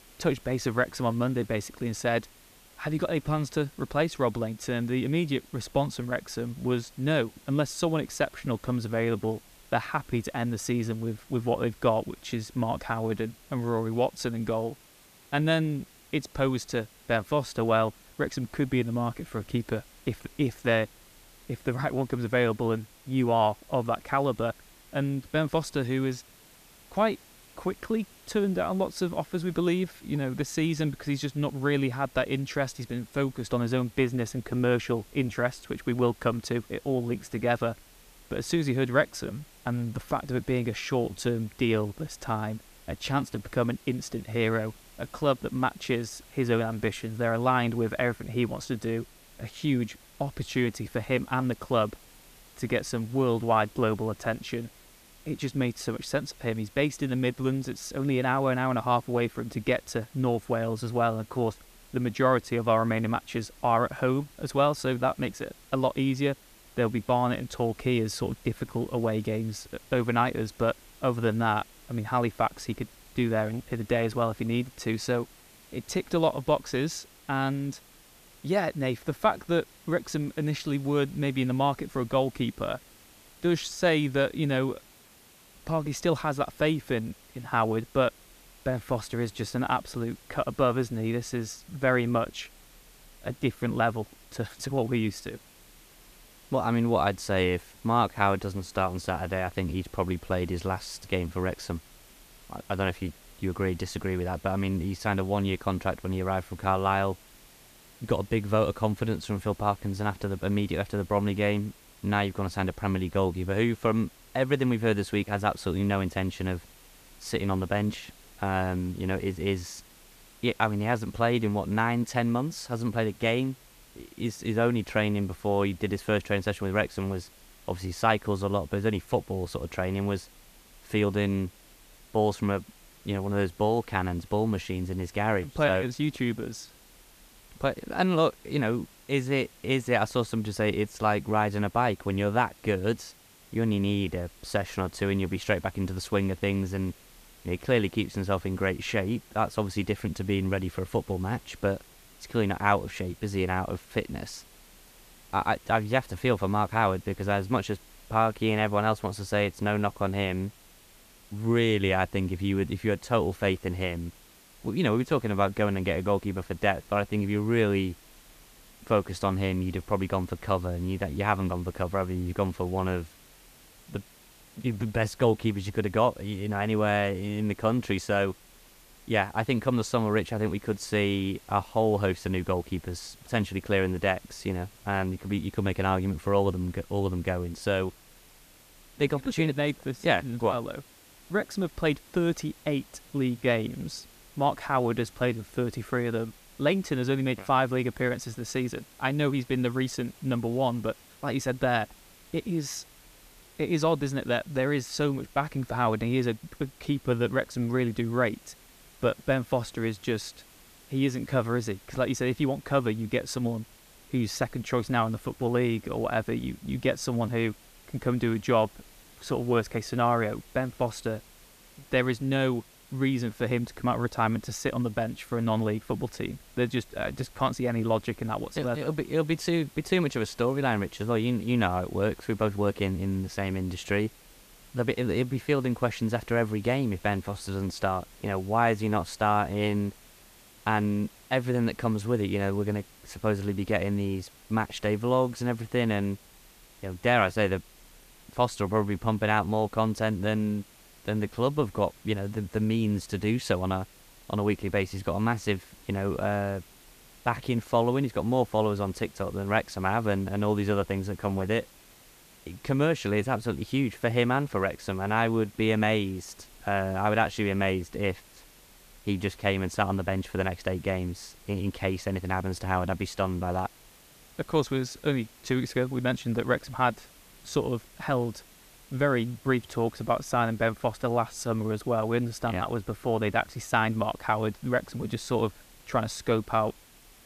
Touched base of Wrexham on Monday basically and said, "Have you got any plans to replace Rob Langton?" The immediate response from Wrexham was, "No, unless someone exceptional comes available, they're happy to end the season with with what they've got, which is Mark Howard and, and Rory Watson in goal." And then it's posed to Ben Foster. Well, Wrexham could be in the market for a keeper if if they if the right one comes available and you are of that calibre. And Ben Foster, who is quite quickly. Turned down lots of offers, we believe. You know this season because he's just not really had that interest. He's been focused on his own business and commercial interests, which we will come to. It all links together. But as Susie Hood Wrexham and the fact of it being a short-term deal this time, a chance to become an instant hero, a club that matches his own ambitions. They're aligned with everything he wants to do. A huge opportunity for him and the club to get some worldwide global attention. It just made so much sense of him. He's based in the Midlands. It's only an hour, an hour and a half away for him to get to North Wales as well. And of course, the majority of our remaining matches are at home as well. So that makes it a lot easier. There'll be Barnet and Torquay as sort of difficult away games overnighters. But other than that, I mean, Halifax, he could do there in the day as well if he needed to. So it ticked a lot of boxes. And yeah, Nate, the fact that Wrexham initially were maybe in the market for a goalkeeper does say that, you know, Parky still has that faith in in Howard, but Ben Foster is just an absolute cut above, isn't he? This is very much a different level to to what we're used to. Well, I mean, what I'd say if Mark Howard doesn't start on Saturday, I think he's probably played his last game for Wrexham. I, I don't know if you you agree disagree with that, but I mean, he signed a one year contract when he arrived from Carlisle, got a big vote of confidence from Phil Parkinson after the immediate after the Bromley game. Now you've got to sign a Premier League goalkeeper who from. Everything we've heard this week has absolutely no intention of sitting on the bench. Um, you know, is, is is? I mean, he hasn't played in what nine, ten months. Hasn't played a game. His his only training before he did his first training session with Rexham was obviously cycles a lot, but his only football sort of training was fielding balls from a you know one of those ball cannons, ball machines in his garage. Play as so, YouTubers. Play and look, you know, is it is it? I saw somebody say it's like riding a bike when you're that good. You only need a session or two, and you'll be straight back into the swing of things. And you know, he clearly keeps himself in great shape. That's obviously different to being ready for a football match, but he's clearly not out of shape. Is he? And out of fitness, I, I, I have to feel for Mark Howard because, as much as Parky and everyone else wants to say, it's no knock on him. Really, I think if you would, if you had total faith in him, well, you know, we we're talking about going and get a goalkeeper for depth. But I think if you really focused on him, you'd have probably gone for cover, and you, that you haven't gone for cover. you? you've gone for one of. The best goalkeepers you could have got, you know, anywhere in the country. So, yeah, I think come the summer, Rich, I think we could see a whole host of new goalkeepers potentially clearing the decks, you know. And you could be, you could make an argument for all of them, all of them going. So, big opportunity for the yeah as well. Though, Wrexham have played 38 league games. Mark Howard has played in 33 of them. Langton has only made five league appearances this season. I know he's been the recent number one, but like you said, there it is. It is odd, isn't it, that there is so much backing for Howard and he is a, a keeper that Wrexham really do rate. But Ben Foster is just. He isn't cover, is he? Because, like you said, if you want cover, you get someone who's second choice now in the Football League or whatever. You, you get someone who can come do a job, sort of worst case scenario. Ben Foster, there is no reason for him to come out of retirement to sit on the bench for a non-league football team I just, uh, just can't see any logic in that whatsoever It'll be, it'll be, too, be too much of a storyline Rich as well, you, you know how it works, we both work in, in the same industry be, it'll, it'll be fielding questions after every game if Ben Foster doesn't start, you know, why is he not starting and everything that comes with it, you know, we're gonna supposedly be getting these match day vlogs and everything and you know, dare I say that Foster will probably be pumping out more content than then the club have got, you know, the the means to do so on a on a weekly basis. He's got a massive, you know, uh back following. He's got more followers on TikTok than Wrexham have and, and all these other things that come with it. it. Commercially, it's absolutely huge for him and for Wrexham. And I would be amazed, uh I would actually be amazed if he just came and sat on the bench for the next eight games in, in case anything happens to Howard. I'd be stunned by that. Of course it was only two weeks ago we mentioned that Wrexham had sort of held very brief talks about signing Ben Foster last summer as well. We understand yeah. that was before they'd actually signed Mark Howard. The and were just sort of trying to scope out